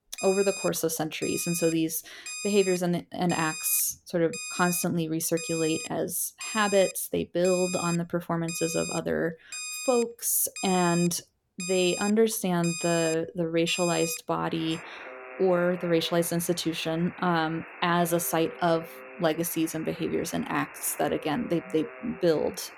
over the course of centuries. And so these behaviors and, and acts sort of constantly recirculate as habits, they build on the performances of other folks and they understand the the racialized body or the racialized institution um, as a site of, Legacies and behaviors and acts that again they they build